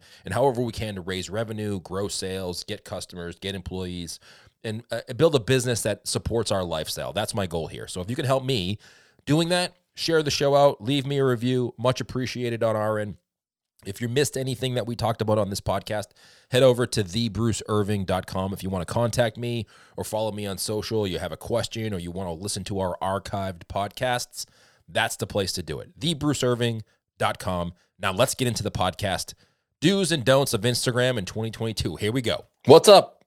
and however we can to raise revenue, grow sales, get customers, get employees and build a business that supports our lifestyle. That's my goal here. So if you can help me doing that, share the show out, leave me a review, much appreciated on RN if you missed anything that we talked about on this podcast head over to thebruceirving.com if you want to contact me or follow me on social you have a question or you want to listen to our archived podcasts that's the place to do it thebruceirving.com now let's get into the podcast do's and don'ts of instagram in 2022 here we go what's up